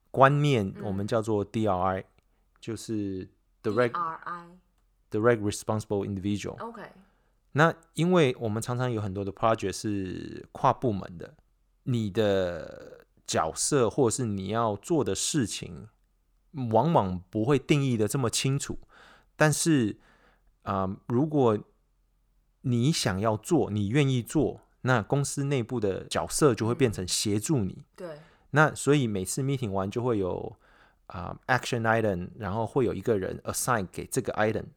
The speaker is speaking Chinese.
观念我们叫做 DRI，、嗯、就是 Direct, DRI Direct Responsible Individual。Okay. 那因为我们常常有很多的 project 是跨部门的，你的角色或是你要做的事情，往往不会定义的这么清楚。但是啊、呃，如果你想要做，你愿意做，那公司内部的角色就会变成协助你。对。那所以每次 meeting 完就会有啊、uh, action item，然后会有一个人 assign 给这个 item，